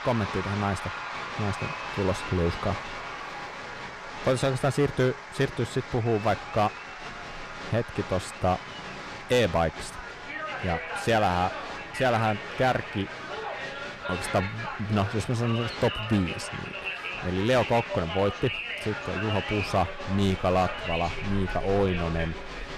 kommenttia tähän naisten, naisten tulosliuskaan? Voitaisiin oikeastaan siirtyy sitten puhuu vaikka hetki e bikesta Ja siellähän, siellähän, kärki oikeastaan, no jos mä sanon top 5, niin. Eli Leo Kokkonen voitti, sitten Juho Pusa, Miika Latvala, Miika Oinonen,